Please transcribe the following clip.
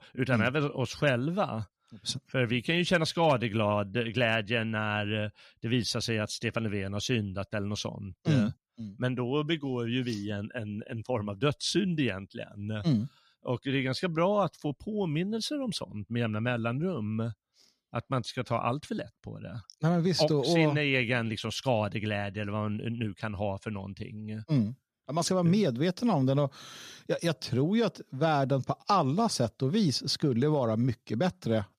utan mm. även oss själva. För vi kan ju känna skadeglad, Glädjen när det visar sig att Stefan Löfven har syndat eller något sånt. Mm. Mm. Men då begår ju vi en, en, en form av dödssynd egentligen. Mm. Och det är ganska bra att få påminnelser om sånt med jämna mellanrum. Att man inte ska ta allt för lätt på det. Nej, men visst och, då, och sin egen liksom skadeglädje eller vad man nu kan ha för någonting. Mm. Ja, man ska vara medveten om den. Och jag, jag tror ju att världen på alla sätt och vis skulle vara mycket bättre